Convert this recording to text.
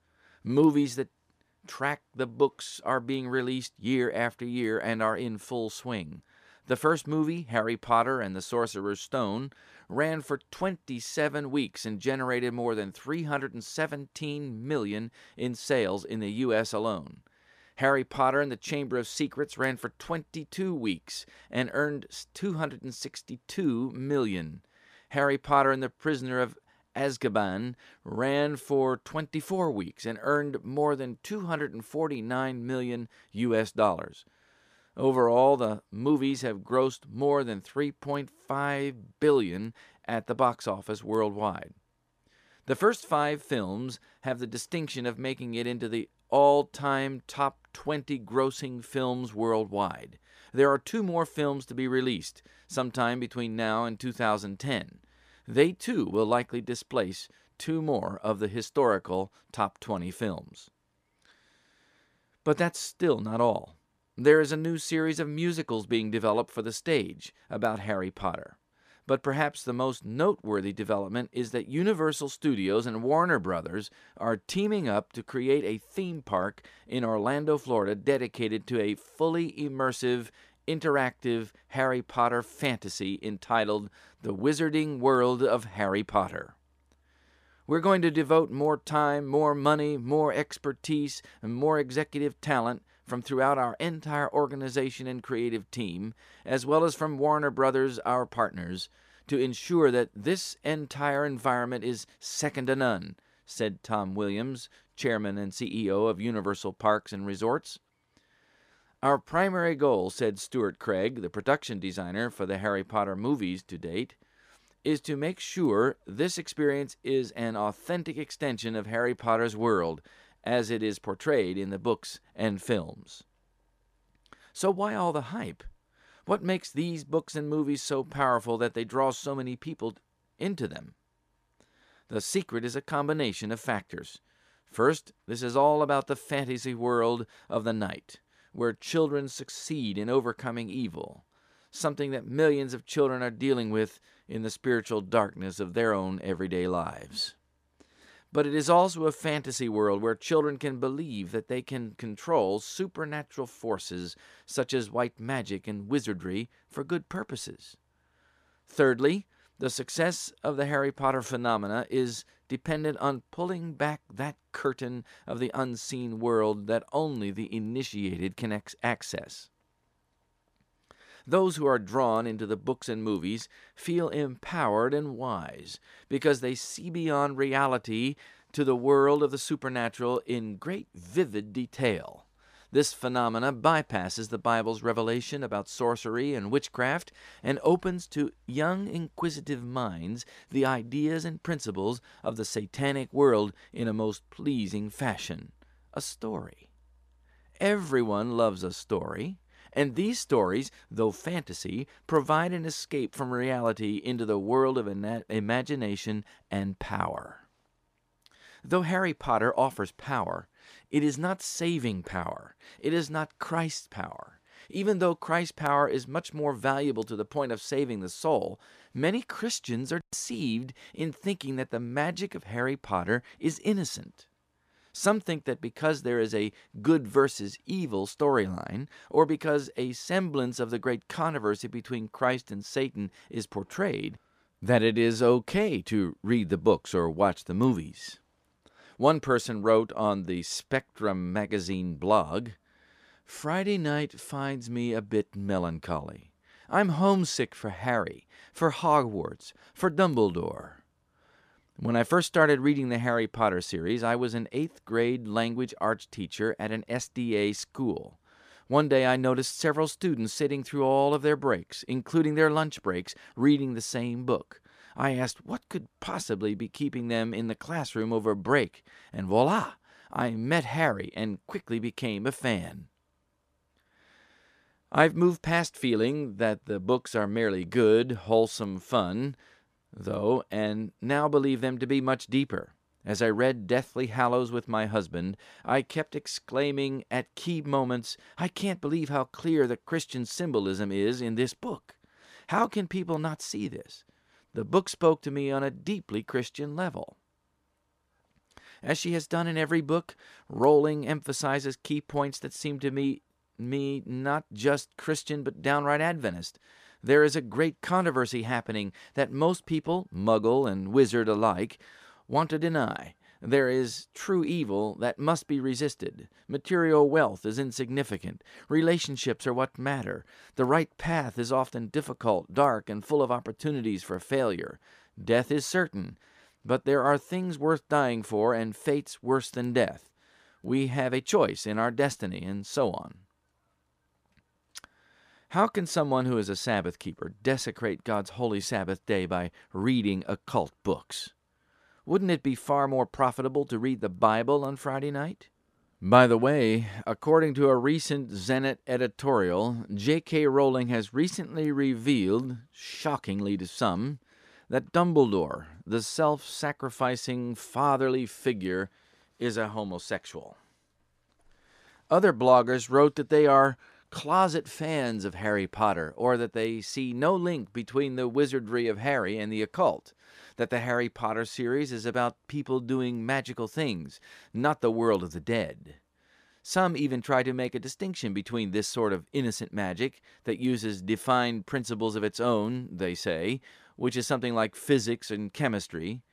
Movies that track the books are being released year after year and are in full swing. The first movie, Harry Potter and the Sorcerer's Stone, ran for 27 weeks and generated more than 317 million in sales in the U.S. alone. Harry Potter and the Chamber of Secrets ran for 22 weeks and earned 262 million. Harry Potter and the Prisoner of Azkaban ran for 24 weeks and earned more than 249 million U.S. dollars. Overall, the movies have grossed more than 3.5 billion at the box office worldwide. The first five films have the distinction of making it into the all-time top 20 grossing films worldwide. There are two more films to be released sometime between now and 2010. They too will likely displace two more of the historical top 20 films. But that's still not all. There is a new series of musicals being developed for the stage about Harry Potter. But perhaps the most noteworthy development is that Universal Studios and Warner Brothers are teaming up to create a theme park in Orlando, Florida dedicated to a fully immersive interactive Harry Potter fantasy entitled The Wizarding World of Harry Potter. We're going to devote more time, more money, more expertise and more executive talent from throughout our entire organization and creative team as well as from Warner Brothers our partners to ensure that this entire environment is second to none, said Tom Williams, chairman and CEO of Universal Parks and Resorts. Our primary goal, said Stuart Craig, the production designer for the Harry Potter movies to date, is to make sure this experience is an authentic extension of Harry Potter's world as it is portrayed in the books and films. So, why all the hype? What makes these books and movies so powerful that they draw so many people t- into them? The secret is a combination of factors. First, this is all about the fantasy world of the night. Where children succeed in overcoming evil, something that millions of children are dealing with in the spiritual darkness of their own everyday lives. But it is also a fantasy world where children can believe that they can control supernatural forces such as white magic and wizardry for good purposes. Thirdly, the success of the Harry Potter phenomena is dependent on pulling back that curtain of the unseen world that only the initiated can access. Those who are drawn into the books and movies feel empowered and wise because they see beyond reality to the world of the supernatural in great vivid detail. This phenomena bypasses the Bible's revelation about sorcery and witchcraft and opens to young inquisitive minds the ideas and principles of the satanic world in a most pleasing fashion a story. Everyone loves a story, and these stories though fantasy provide an escape from reality into the world of ina- imagination and power. Though Harry Potter offers power, it is not saving power. It is not Christ's power. Even though Christ's power is much more valuable to the point of saving the soul, many Christians are deceived in thinking that the magic of Harry Potter is innocent. Some think that because there is a good versus evil storyline, or because a semblance of the great controversy between Christ and Satan is portrayed, that it is okay to read the books or watch the movies. One person wrote on the Spectrum magazine blog, "...Friday night finds me a bit melancholy. I'm homesick for Harry, for Hogwarts, for Dumbledore." When I first started reading the Harry Potter series, I was an eighth grade language arts teacher at an SDA school. One day I noticed several students sitting through all of their breaks, including their lunch breaks, reading the same book. I asked what could possibly be keeping them in the classroom over break, and voila! I met Harry and quickly became a fan. I've moved past feeling that the books are merely good, wholesome fun, though, and now believe them to be much deeper. As I read Deathly Hallows with my husband, I kept exclaiming at key moments I can't believe how clear the Christian symbolism is in this book. How can people not see this? The book spoke to me on a deeply Christian level. As she has done in every book, Rowling emphasizes key points that seem to me, me not just Christian but downright Adventist. There is a great controversy happening that most people, muggle and wizard alike, want to deny. There is true evil that must be resisted. Material wealth is insignificant. Relationships are what matter. The right path is often difficult, dark, and full of opportunities for failure. Death is certain, but there are things worth dying for and fates worse than death. We have a choice in our destiny, and so on. How can someone who is a Sabbath keeper desecrate God's holy Sabbath day by reading occult books? Wouldn't it be far more profitable to read the Bible on Friday night? By the way, according to a recent Zenit editorial, J.K. Rowling has recently revealed, shockingly to some, that Dumbledore, the self sacrificing fatherly figure, is a homosexual. Other bloggers wrote that they are closet fans of Harry Potter, or that they see no link between the wizardry of Harry and the occult. That the Harry Potter series is about people doing magical things, not the world of the dead. Some even try to make a distinction between this sort of innocent magic that uses defined principles of its own, they say, which is something like physics and chemistry,